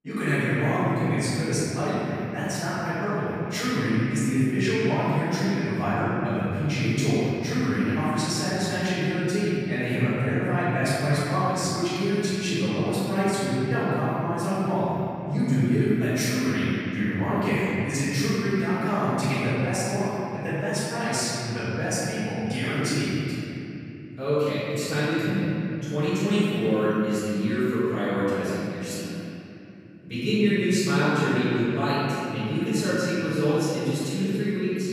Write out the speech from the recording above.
you can have your lawn looking as good as a putting green. That's not hyperbole. True Green is the official lawn care treatment provider of the PGA Tour. True green offers a satisfaction guarantee, and they have a verified best price promise, which guarantees you the lowest price with no compromise on quality. You do you. Let TrueGreen do your lawn care. Visit truegreen.com to get the best lawn at the best price with the best people guaranteed. Okay, it's time to commit. 2024 is the year for prioritizing yourself. Begin your new smile journey with Bite, and you could start seeing results in just two to three weeks.